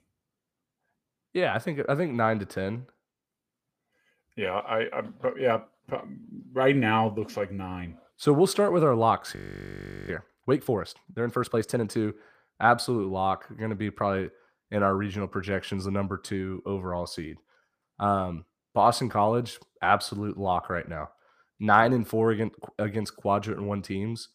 Yeah, I think I think nine to ten. Yeah, I, I yeah, right now it looks like nine. So we'll start with our locks here. Wake Forest, they're in first place, ten and two, absolute lock. Going to be probably in our regional projections, the number two overall seed. Um, Boston College, absolute lock right now, nine and four against against quadrant one teams.